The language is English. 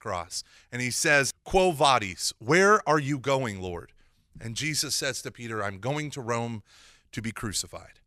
And he says, Quo vadis, where are you going, Lord? And Jesus says to Peter, I'm going to Rome to be crucified.